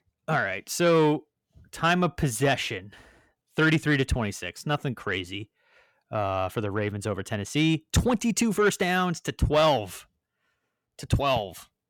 All right, so time of possession, thirty three to twenty six. Nothing crazy. Uh, for the ravens over tennessee 22 first downs to 12 to 12